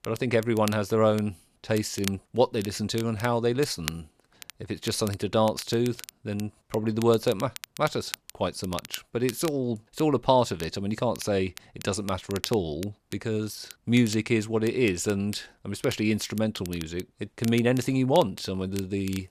but i think everyone has their own tastes in what they listen to and how they listen if it's just something to dance to then probably the words don't ma- matter Quite so much, but it's all—it's all a part of it. I mean, you can't say it doesn't matter at all because music is what it is, and I mean, especially instrumental music, it can mean anything you want. I and mean, whether the